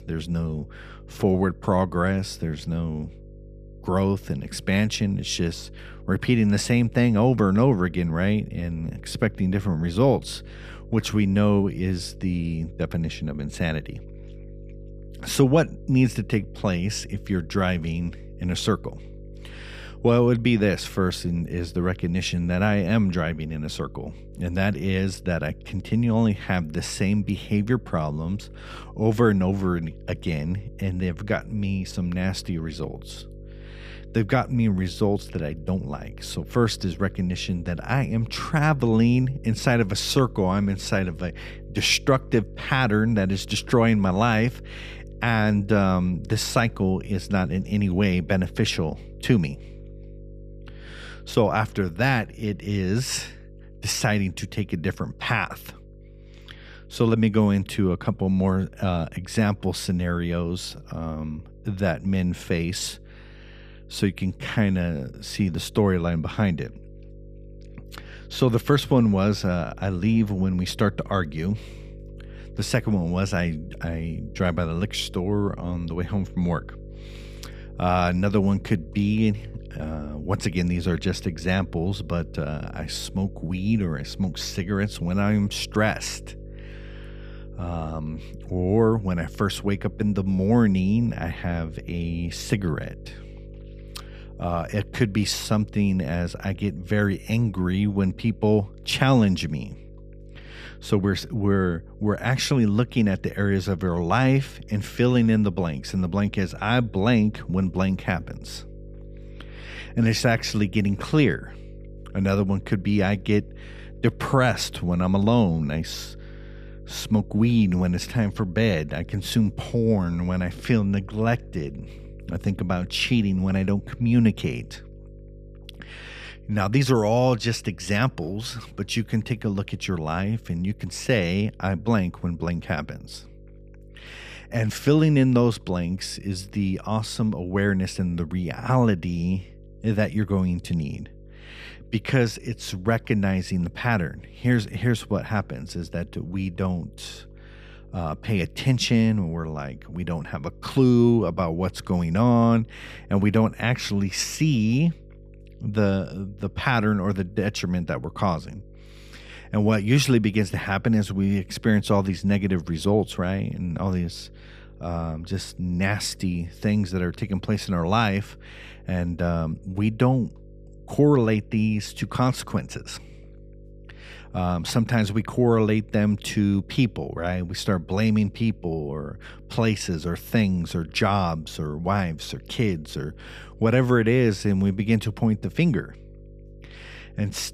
There's no forward progress, there's no growth and expansion. It's just repeating the same thing over and over again, right? And expecting different results, which we know is the definition of insanity. So, what needs to take place if you're driving in a circle? Well, it would be this. First is the recognition that I am driving in a circle. And that is that I continually have the same behavior problems over and over again. And they've gotten me some nasty results. They've gotten me results that I don't like. So, first is recognition that I am traveling inside of a circle, I'm inside of a destructive pattern that is destroying my life. And um, this cycle is not in any way beneficial to me. So, after that, it is deciding to take a different path. So, let me go into a couple more uh, example scenarios um, that men face so you can kind of see the storyline behind it. So, the first one was uh, I leave when we start to argue. The second one was I, I drive by the liquor store on the way home from work. Uh, another one could be, uh, once again, these are just examples, but uh, I smoke weed or I smoke cigarettes when I'm stressed. Um, or when I first wake up in the morning, I have a cigarette. Uh, it could be something as I get very angry when people challenge me so we're, we're, we're actually looking at the areas of our life and filling in the blanks and the blank is i blank when blank happens and it's actually getting clear another one could be i get depressed when i'm alone i s- smoke weed when it's time for bed i consume porn when i feel neglected i think about cheating when i don't communicate Now, these are all just examples, but you can take a look at your life and you can say, I blank when blank happens. And filling in those blanks is the awesome awareness and the reality that you're going to need because it's recognizing the pattern. Here's here's what happens is that we don't uh, pay attention. We're like, we don't have a clue about what's going on, and we don't actually see. The the pattern or the detriment that we're causing, and what usually begins to happen is we experience all these negative results, right, and all these um, just nasty things that are taking place in our life, and um, we don't correlate these to consequences. Um, sometimes we correlate them to people, right? We start blaming people or places or things or jobs or wives or kids or whatever it is. And we begin to point the finger